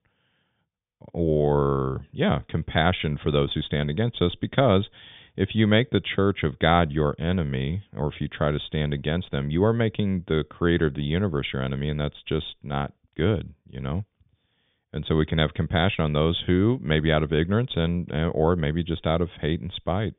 or yeah, compassion for those who stand against us because if you make the church of God your enemy or if you try to stand against them, you are making the creator of the universe your enemy and that's just not good, you know? And so we can have compassion on those who maybe out of ignorance and or maybe just out of hate and spite